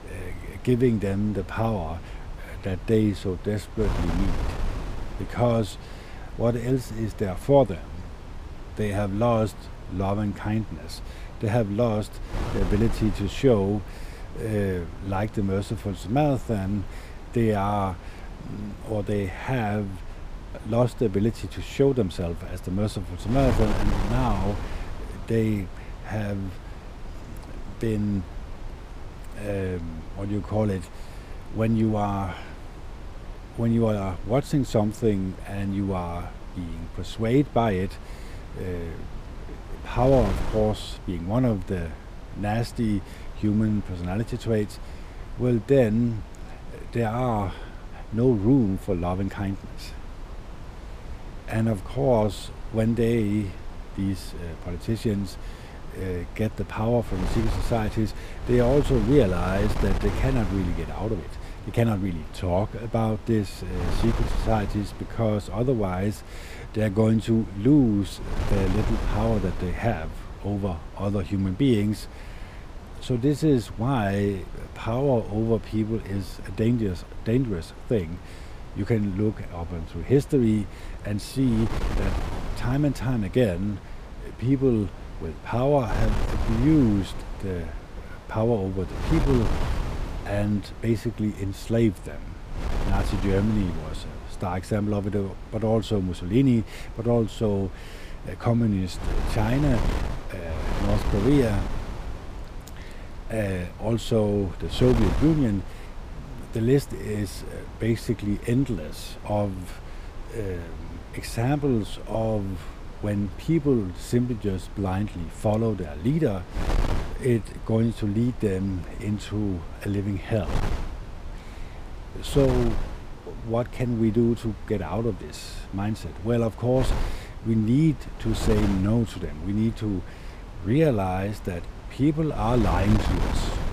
giving them the power that they so desperately need. Because what else is there for them? They have lost. Love and kindness. They have lost the ability to show, uh, like the merciful Samaritan, they are, or they have lost the ability to show themselves as the merciful Samaritan. And now they have been, um, what do you call it? When you are, when you are watching something and you are being persuaded by it. Uh, power, of course, being one of the nasty human personality traits, well, then uh, there are no room for love and kindness. And of course, when they, these uh, politicians, uh, get the power from the secret societies. They also realize that they cannot really get out of it. They cannot really talk about this uh, secret societies because otherwise, they are going to lose the little power that they have over other human beings. So this is why power over people is a dangerous, dangerous thing. You can look up and through history and see that time and time again people with power have abused the power over the people and basically enslaved them. nazi germany was a stark example of it, but also mussolini, but also communist china, north korea, also the soviet union. the list is basically endless of examples of. When people simply just blindly follow their leader, it's going to lead them into a living hell. So, what can we do to get out of this mindset? Well, of course, we need to say no to them. We need to realize that people are lying to us.